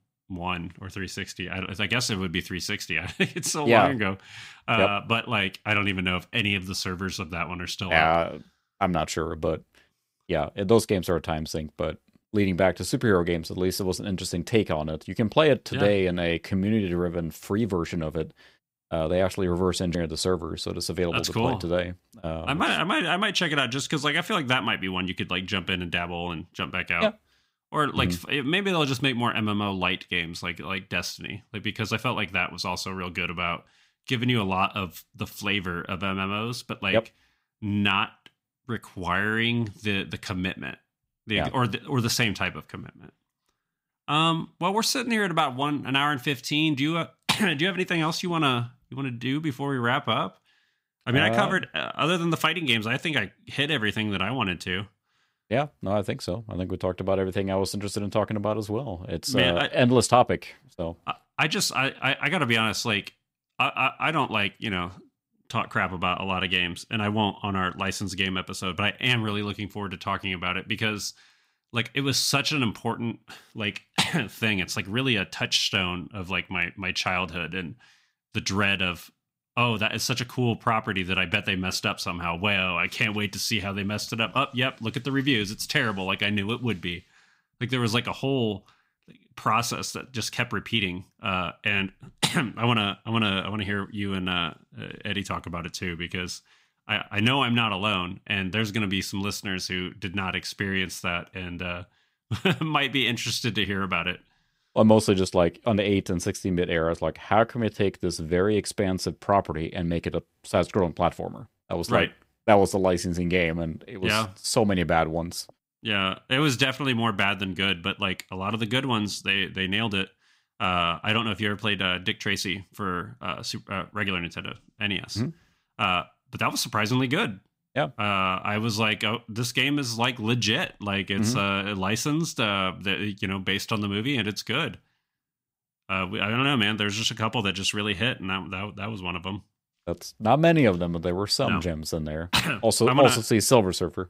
one or three sixty. I, I guess it would be three sixty. it's so yeah. long ago, uh yep. but like I don't even know if any of the servers of that one are still. uh up. I'm not sure, but yeah, it, those games are a time sink. But leading back to superhero games, at least it was an interesting take on it. You can play it today yeah. in a community-driven free version of it. uh They actually reverse engineered the server so it's available That's to cool. play today. Um, I might, I might, I might check it out just because, like, I feel like that might be one you could like jump in and dabble and jump back out. Yeah. Or like Mm -hmm. maybe they'll just make more MMO light games like like Destiny like because I felt like that was also real good about giving you a lot of the flavor of MMOs but like not requiring the the commitment or or the same type of commitment. Um. Well, we're sitting here at about one an hour and fifteen. Do you uh, do you have anything else you wanna you wanna do before we wrap up? I mean, Uh, I covered uh, other than the fighting games. I think I hit everything that I wanted to yeah no i think so i think we talked about everything i was interested in talking about as well it's an uh, endless topic so I, I just i i gotta be honest like I, I i don't like you know talk crap about a lot of games and i won't on our licensed game episode but i am really looking forward to talking about it because like it was such an important like thing it's like really a touchstone of like my my childhood and the dread of oh that is such a cool property that i bet they messed up somehow wow i can't wait to see how they messed it up up oh, yep look at the reviews it's terrible like i knew it would be like there was like a whole process that just kept repeating uh and i wanna i wanna i wanna hear you and uh eddie talk about it too because i i know i'm not alone and there's gonna be some listeners who did not experience that and uh might be interested to hear about it Mostly just like on the 8 and 16 bit eras, like how can we take this very expansive property and make it a size scrolling platformer? That was right, like, that was the licensing game, and it was yeah. so many bad ones. Yeah, it was definitely more bad than good, but like a lot of the good ones, they, they nailed it. Uh, I don't know if you ever played uh, Dick Tracy for uh, super, uh, regular Nintendo NES, mm-hmm. uh, but that was surprisingly good. Yeah, uh, I was like, oh, this game is like legit. Like it's mm-hmm. uh, licensed, uh, the, you know, based on the movie, and it's good." Uh, we, I don't know, man. There's just a couple that just really hit, and that that, that was one of them. That's not many of them, but there were some no. gems in there. Also, I'm also gonna, see Silver Surfer.